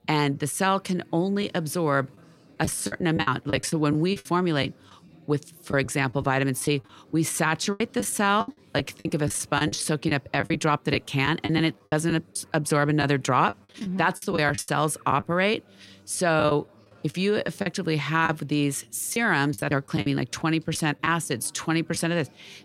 and the cell can only absorb a certain amount. Like, so when we formulate with, for example, vitamin C, we saturate the cell. Like, think of a sponge soaking up every drop that it can, and then it doesn't absorb another drop. Mm-hmm. That's the way our cells operate. So, if you effectively have these serums that are claiming like 20% acids, 20% of this,